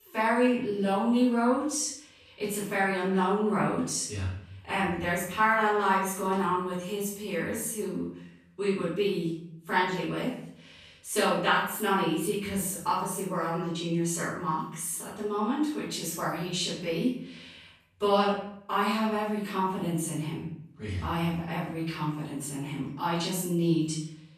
a very lonely road. It's a very unknown road. Yeah. And um, there's parallel lives going on with his peers who we would be friendly with. So, that's not easy because obviously we're on the junior cert mocks at the moment, which is where he should be. But, I have every confidence in him. Really? I have every confidence in him. I just need